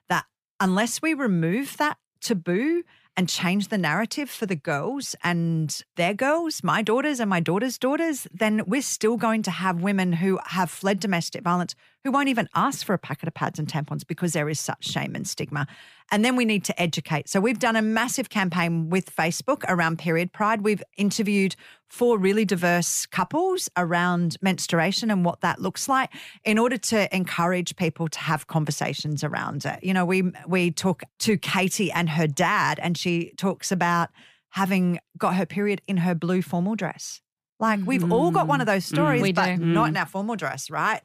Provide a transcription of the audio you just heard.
that unless we remove that taboo, and change the narrative for the girls and their girls, my daughters and my daughter's daughters, then we're still going to have women who have fled domestic violence who won't even ask for a packet of pads and tampons because there is such shame and stigma and then we need to educate so we've done a massive campaign with facebook around period pride we've interviewed four really diverse couples around menstruation and what that looks like in order to encourage people to have conversations around it you know we we talk to katie and her dad and she talks about having got her period in her blue formal dress like, we've mm, all got one of those stories, we but mm. not in our formal dress, right?